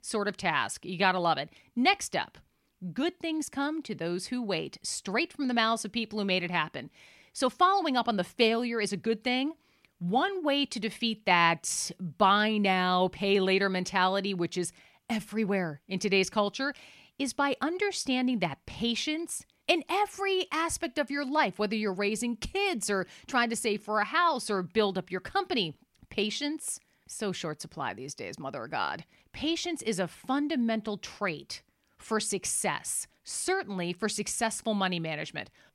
sort of task. you gotta love it next up good things come to those who wait straight from the mouths of people who made it happen. So following up on the failure is a good thing. One way to defeat that buy now pay later mentality which is, everywhere in today's culture is by understanding that patience in every aspect of your life, whether you're raising kids or trying to save for a house or build up your company, patience, so short supply these days, mother of God. Patience is a fundamental trait for success, certainly for successful money management.